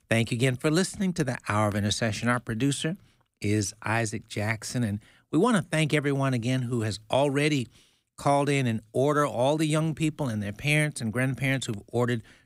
Thank you again for listening to the Hour of Intercession. Our producer is Isaac Jackson. And we want to thank everyone again who has already called in and ordered all the young people and their parents and grandparents who've ordered